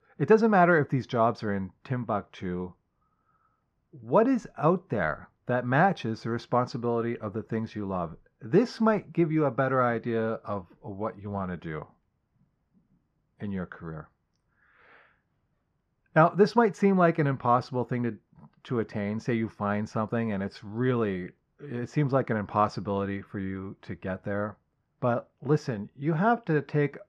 it doesn't matter if these jobs are in timbuktu what is out there that matches the responsibility of the things you love this might give you a better idea of what you want to do in your career now this might seem like an impossible thing to to attain say you find something and it's really it seems like an impossibility for you to get there. But listen, you have to take